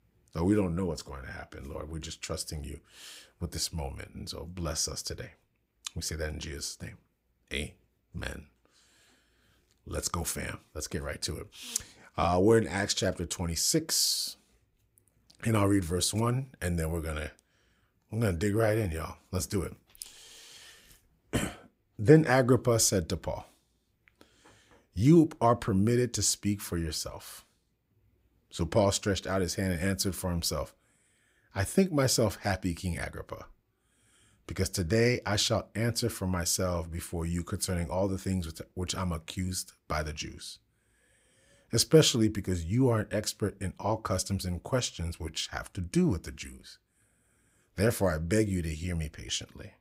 we don't know what's going to happen lord we're just trusting you with this moment and so bless us today we say that in jesus' name amen let's go fam let's get right to it uh we're in acts chapter 26 and i'll read verse one and then we're gonna I'm going to dig right in, y'all. Let's do it. then Agrippa said to Paul, You are permitted to speak for yourself. So Paul stretched out his hand and answered for himself I think myself happy, King Agrippa, because today I shall answer for myself before you concerning all the things which I'm accused by the Jews, especially because you are an expert in all customs and questions which have to do with the Jews. Therefore, I beg you to hear me patiently.